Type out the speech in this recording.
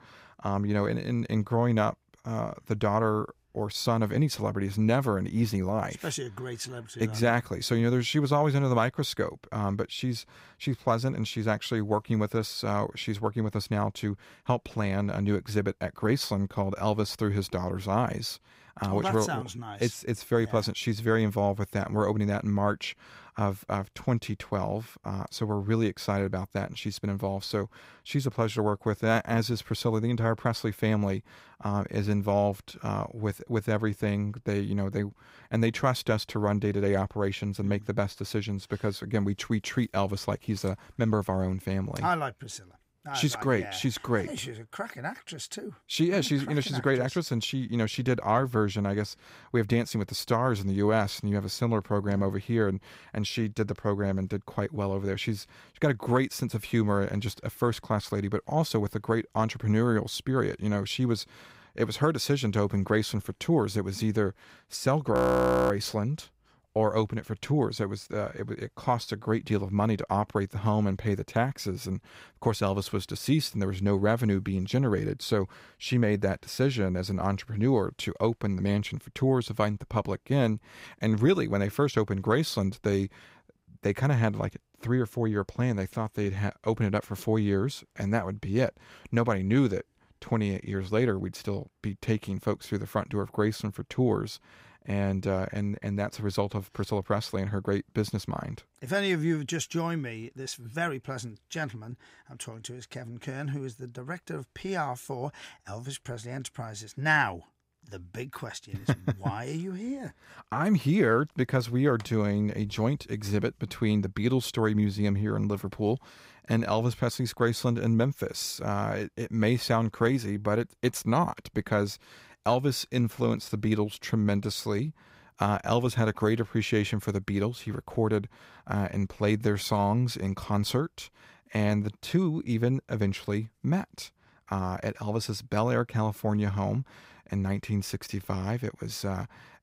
Um, you know, in, in, in growing up, uh, the daughter, or son of any celebrity is never an easy life. Especially a great celebrity. Though. Exactly. So, you know, she was always under the microscope, um, but she's, she's pleasant. And she's actually working with us. Uh, she's working with us now to help plan a new exhibit at Graceland called Elvis through his daughter's eyes. Uh, well, which that we're, sounds we're, nice. It's, it's very yeah. pleasant. She's very involved with that. And we're opening that in March of, of 2012. Uh, so we're really excited about that. And she's been involved. So she's a pleasure to work with that. As is Priscilla, the entire Presley family uh, is involved uh, with with everything they, you know, they, and they trust us to run day-to-day operations and make the best decisions because, again, we, we treat Elvis like he's a member of our own family. I like Priscilla. I she's, like, great. Yeah. she's great. She's great. She's a cracking actress too. She, she is. She's you know she's a great actress. actress and she you know she did our version. I guess we have Dancing with the Stars in the U.S. and you have a similar program over here and, and she did the program and did quite well over there. She's she's got a great sense of humor and just a first-class lady, but also with a great entrepreneurial spirit. You know, she was. It was her decision to open Graceland for tours. It was either sell Graceland or open it for tours. It was uh, it, it. cost a great deal of money to operate the home and pay the taxes. And of course, Elvis was deceased and there was no revenue being generated. So she made that decision as an entrepreneur to open the mansion for tours, to invite the public in. And really, when they first opened Graceland, they, they kind of had like a three or four year plan. They thought they'd ha- open it up for four years and that would be it. Nobody knew that. 28 years later, we'd still be taking folks through the front door of Graceland for tours. And, uh, and, and that's a result of Priscilla Presley and her great business mind. If any of you have just joined me, this very pleasant gentleman I'm talking to is Kevin Kern, who is the director of PR for Elvis Presley Enterprises. Now, the big question is, why are you here? I'm here because we are doing a joint exhibit between the Beatles Story Museum here in Liverpool and Elvis Presley's Graceland in Memphis. Uh, it, it may sound crazy, but it, it's not because Elvis influenced the Beatles tremendously. Uh, Elvis had a great appreciation for the Beatles. He recorded uh, and played their songs in concert, and the two even eventually met. Uh, at Elvis's Bel Air, California home, in 1965, it was